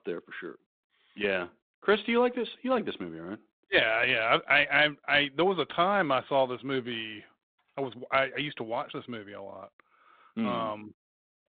there for sure. Yeah, Chris, do you like this? You like this movie, right? Yeah, yeah. I, I, I. There was a time I saw this movie. I was, I, I used to watch this movie a lot. Mm. Um,